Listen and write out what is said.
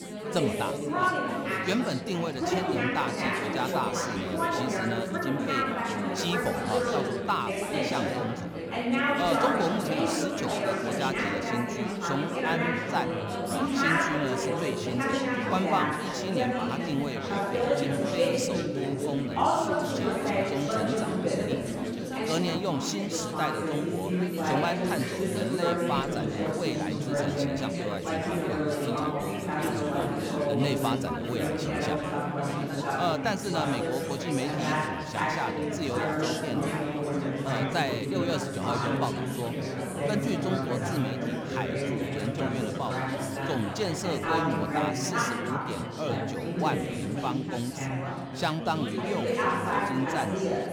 ，这么大，原本定位的千年大计、国家大事呢，其实呢已经被。讥讽哈，叫做“大白象工程”啊。呃，中国目前有十九个国家级的新区，雄安站啊、呃、新区呢是最新的。官方一七年把它定位为北京非首都功能疏解集中承载地啊。隔年用新时代的中国，雄安探索人类发展的未来之城形象对外宣传。哇，这听起来多伟大啊！人类发展的未来形象呃，但是呢，美国国际媒体属辖下的自由亚洲电台，呃，在六月二十九号一篇报道说，根据中国自媒体海柱研究院的报道，总建设规模达四十五点二九万平方公尺，相当于六个北京站的